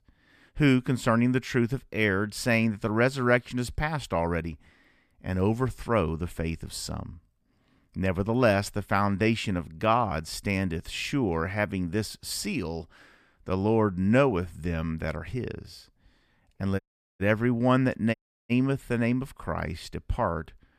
who, concerning the truth have erred, saying that the resurrection is past already, and overthrow the faith of some. Nevertheless the foundation of God standeth sure, having this seal, the Lord knoweth them that are his. And let every one that nameth the name of Christ depart